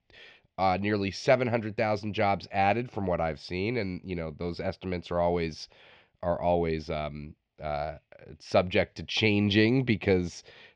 nearly 700,000 jobs added from what I've seen. And, you know, those estimates are always, are always, um, uh, subject to changing because